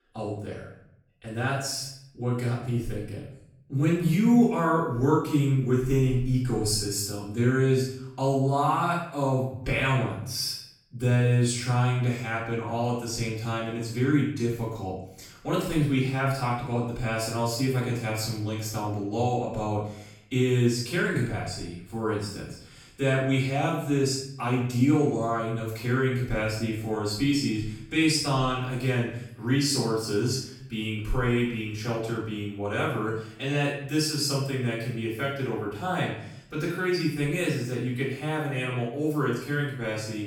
out there. And that's what got me thinking? When you are working within an ecosystem, there is a lot of balance that is trying to happen all at the same time, and it's very difficult. One of the things we have talked about in the past, and I'll see if I can have some links down below about is carrying capacity for instance that we have this ideal line of carrying capacity for a species based on again resources being prey being shelter being whatever and that this is something that can be affected over time but the crazy thing is is that you can have an animal over its carrying capacity